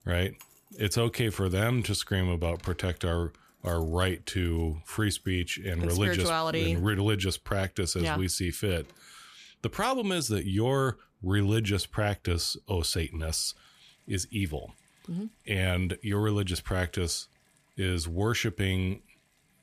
right. It's okay for them to scream about protect our our right to free speech and, and religious and religious practice as yeah. we see fit. The problem is that your religious practice, oh Satanists, is evil, mm-hmm. and your religious practice is worshiping